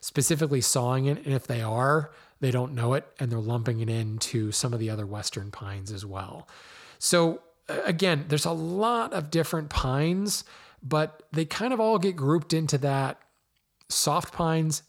specifically sawing it, and if they are, they don't know it and they're lumping it into some of the other western pines as well. So, again, there's a lot of different pines, but they kind of all get grouped into that soft pines